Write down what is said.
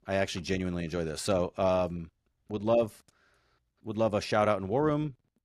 i actually genuinely enjoy this so um would love would love a shout out in war room